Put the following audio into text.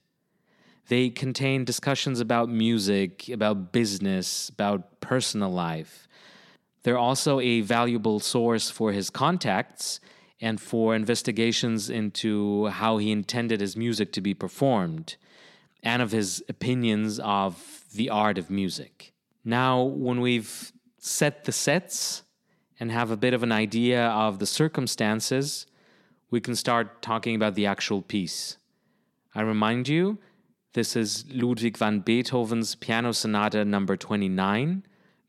They contain discussions about music, about business, about personal life. They're also a valuable source for his contacts and for investigations into how he intended his music to be performed and of his opinions of the art of music. Now, when we've set the sets, and have a bit of an idea of the circumstances we can start talking about the actual piece. I remind you, this is Ludwig van Beethoven's Piano Sonata number